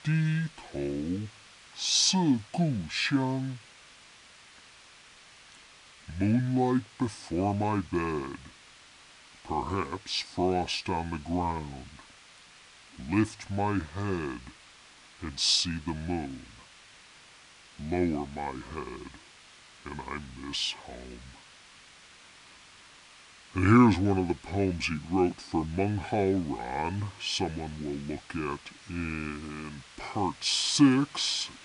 before my bed. Perhaps frost on the ground. Lift my head and see the moon. Lower my head and I miss home. And here's one of the poems he wrote for Meng Haoran. Someone we'll look at in part six.